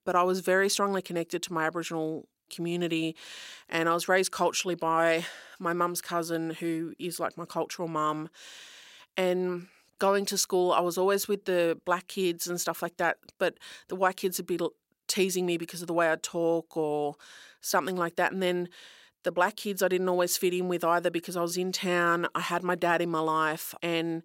but i was very strongly connected to my aboriginal community and i was raised culturally by my mum's cousin who is like my cultural mum and going to school i was always with the black kids and stuff like that but the white kids would be teasing me because of the way i talk or something like that and then the black kids i didn't always fit in with either because i was in town i had my dad in my life and